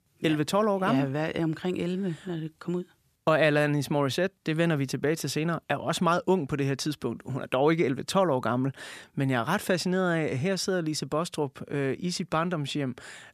11-12 år ja, gammel? Ja, er ja, omkring 11, når det kom ud? Og Alanis Morissette, det vender vi tilbage til senere, er også meget ung på det her tidspunkt. Hun er dog ikke 11-12 år gammel, men jeg er ret fascineret af, at her sidder Lise Bostrup øh, i sit barndomshjem,